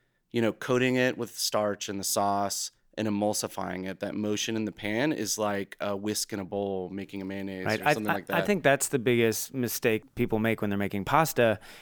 you know coating it with starch and the sauce and emulsifying it, that motion in the pan is like a whisk in a bowl making a mayonnaise right. or something I, like that. I think that's the biggest mistake people make when they're making pasta